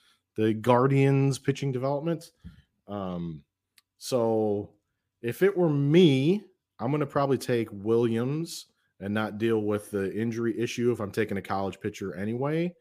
The Guardians' pitching development. Um, so, if it were me, I'm gonna probably take Williams and not deal with the injury issue. If I'm taking a college pitcher anyway,